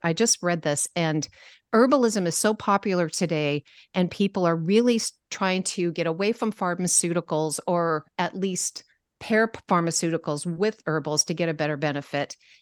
I just read this, and herbalism is so popular today, and people are really trying to get away from pharmaceuticals or at least. Pair pharmaceuticals with herbals to get a better benefit.